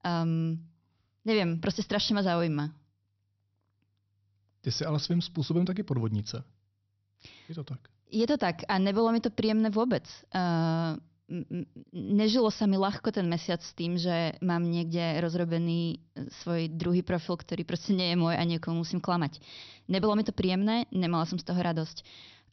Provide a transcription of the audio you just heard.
Um, nevím, neviem, prostě strašně strašne ma zaujíma. Ty si ale svým způsobem taky podvodnice. Je to tak. Je to tak a nebylo mi to príjemné vůbec. Uh, nežilo se mi ľahko ten mesiac s tím, že mám někde rozrobený svůj druhý profil, který prostě není můj a někomu musím klamať. Nebylo mi to príjemné, nemala jsem z toho radost.